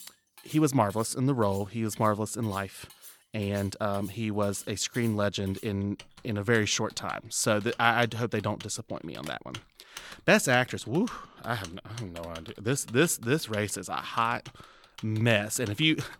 he was marvelous in the role. He was marvelous in life. And um, he was a screen legend in, in a very short time. So the, I, I hope they don't disappoint me on that one. Best actress, woo, I, no, I have no idea. This this this race is a hot mess. And if you,